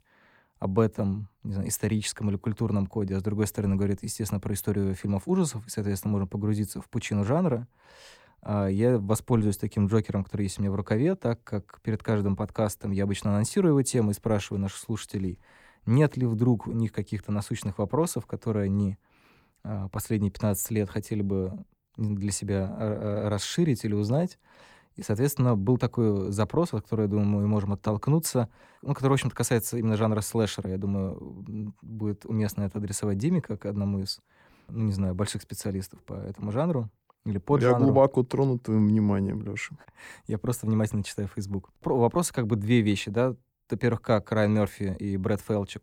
об этом не знаю, историческом или культурном коде, а с другой стороны, говорит, естественно, про историю фильмов ужасов, и, соответственно, можно погрузиться в пучину жанра. Я воспользуюсь таким джокером, который есть у меня в рукаве, так как перед каждым подкастом я обычно анонсирую его тему и спрашиваю наших слушателей, нет ли вдруг у них каких-то насущных вопросов, которые они последние 15 лет хотели бы для себя расширить или узнать. И, соответственно, был такой запрос, от который, я думаю, мы можем оттолкнуться, ну, который, в общем-то, касается именно жанра слэшера. Я думаю, будет уместно это адресовать Диме как одному из, ну не знаю, больших специалистов по этому жанру или поджанру. Я глубоко тронутым твоим вниманием, Леша. Я просто внимательно читаю Facebook. Про вопросы как бы две вещи: да? во-первых, как Райан Мерфи и Брэд